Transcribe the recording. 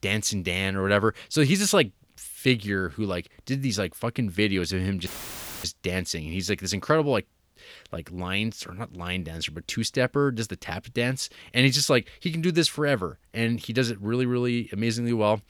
dancing dan or whatever so he's this like figure who like did these like fucking videos of him just dancing and he's like this incredible like like lines or not line dancer but two-stepper does the tap dance and he's just like he can do this forever and he does it really really amazingly well